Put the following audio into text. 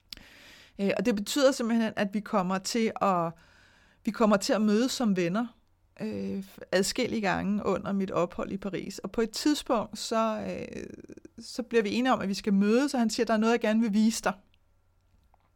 Og det betyder simpelthen, at vi kommer til at, vi kommer til at mødes som venner. Øh, adskillige gange under mit ophold i Paris. Og på et tidspunkt, så øh, så bliver vi enige om, at vi skal mødes, og han siger, at der er noget, jeg gerne vil vise dig.